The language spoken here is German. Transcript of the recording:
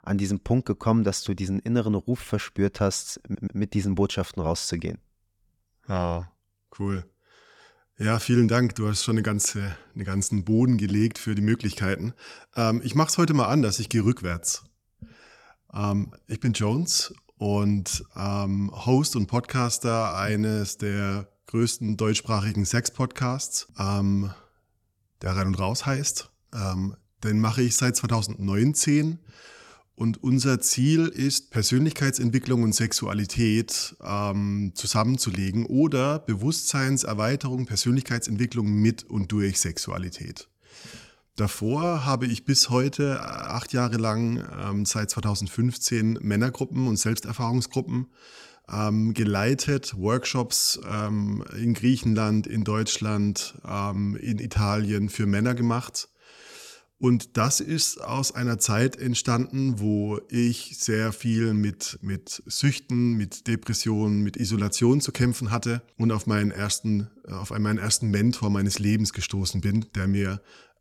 an diesem Punkt gekommen, dass du diesen inneren Ruf verspürt hast, mit diesen Botschaften rauszugehen. Oh. Cool. Ja, vielen Dank. Du hast schon eine ganze, einen ganzen Boden gelegt für die Möglichkeiten. Ähm, ich mache es heute mal anders. Ich gehe rückwärts. Ähm, ich bin Jones und ähm, Host und Podcaster eines der größten deutschsprachigen Sex-Podcasts, ähm, der Rein und Raus heißt. Ähm, den mache ich seit 2019. Und unser Ziel ist, Persönlichkeitsentwicklung und Sexualität ähm, zusammenzulegen oder Bewusstseinserweiterung, Persönlichkeitsentwicklung mit und durch Sexualität. Davor habe ich bis heute acht Jahre lang ähm, seit 2015 Männergruppen und Selbsterfahrungsgruppen ähm, geleitet, Workshops ähm, in Griechenland, in Deutschland, ähm, in Italien für Männer gemacht. Und das ist aus einer Zeit entstanden, wo ich sehr viel mit, mit Süchten, mit Depressionen, mit Isolation zu kämpfen hatte und auf meinen ersten, auf einen, meinen ersten Mentor meines Lebens gestoßen bin, der mir